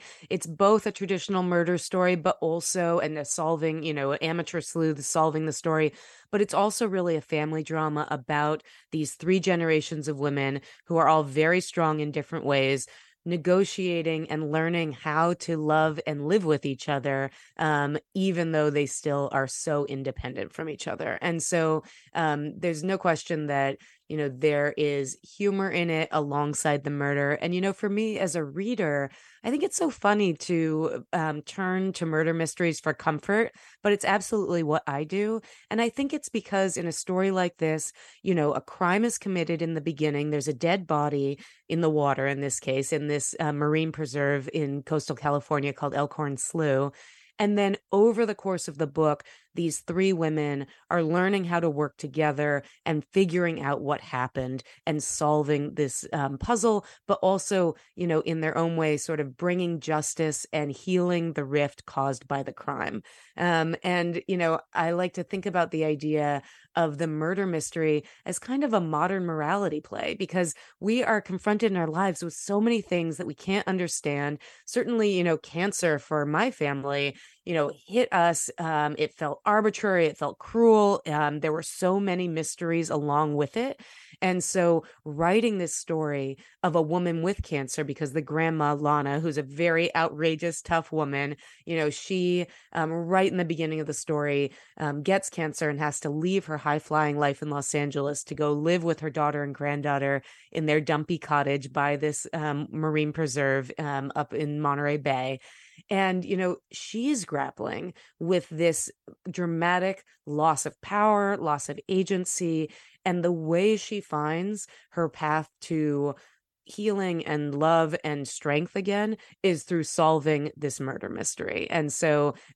It's both a traditional murder story, but also and a solving, you know, amateur sleuth solving the story. But it's also really a family drama about these three generations of women who are all very strong in different ways, negotiating and learning how to love and live with each other, um, even though they still are so independent from each other. And so um, there's no question that. You know, there is humor in it alongside the murder. And, you know, for me as a reader, I think it's so funny to um, turn to murder mysteries for comfort, but it's absolutely what I do. And I think it's because in a story like this, you know, a crime is committed in the beginning. There's a dead body in the water, in this case, in this uh, marine preserve in coastal California called Elkhorn Slough. And then over the course of the book, These three women are learning how to work together and figuring out what happened and solving this um, puzzle, but also, you know, in their own way, sort of bringing justice and healing the rift caused by the crime. Um, And, you know, I like to think about the idea of the murder mystery as kind of a modern morality play because we are confronted in our lives with so many things that we can't understand. Certainly, you know, cancer for my family. You know, hit us. Um, it felt arbitrary. It felt cruel. Um, there were so many mysteries along with it. And so, writing this story of a woman with cancer, because the grandma, Lana, who's a very outrageous, tough woman, you know, she, um, right in the beginning of the story, um, gets cancer and has to leave her high flying life in Los Angeles to go live with her daughter and granddaughter in their dumpy cottage by this um, marine preserve um, up in Monterey Bay and you know she's grappling with this dramatic loss of power loss of agency and the way she finds her path to healing and love and strength again is through solving this murder mystery and so